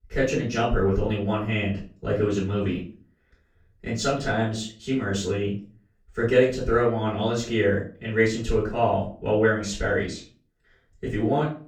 catching a jumper with only one hand like it was a movie, and sometimes, humorously, forgetting to throw on all his gear and racing to a call while wearing Sperry's. If you want